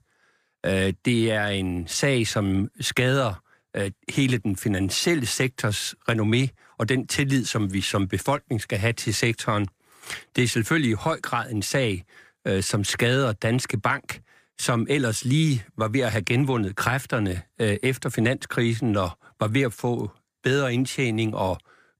Det er en sag, som skader hele den finansielle sektors renommé og den tillid, som vi som befolkning skal have til sektoren. Det er selvfølgelig i høj grad en sag, som skader Danske Bank- som ellers lige var ved at have genvundet kræfterne øh, efter finanskrisen, og var ved at få bedre indtjening og